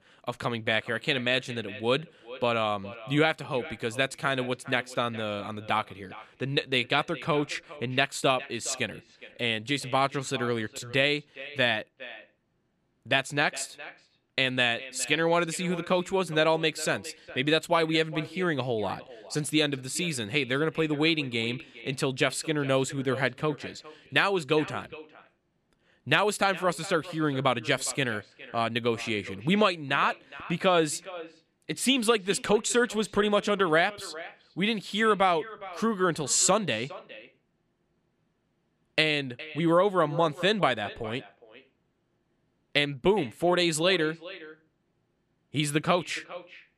of coming back here. I can't imagine that it would, but um, you have to hope because that's kind of what's next on the on the docket here. The, they got their coach, and next up is Skinner. And Jason Bottrell said earlier today that that's next, and that Skinner wanted to see who the coach was, and that all makes sense. Maybe that's why we haven't been hearing a whole lot since the end of the season. Hey, they're gonna play the waiting game until Jeff Skinner knows who their head coach is. Now is go time. Now it's time for us to start hearing about a Jeff Skinner uh, negotiation. We might not because it seems like this coach search was pretty much under wraps. We didn't hear about Kruger until Sunday. And we were over a month in by that point. And boom, four days later, he's the coach.